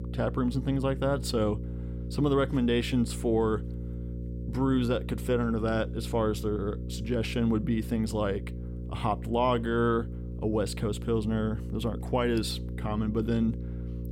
tap rooms and things like that. So some of the recommendations for brews that could fit under that as far as their suggestion would be things like a hopped lager, a West Coast Pilsner. Those aren't quite as common. But then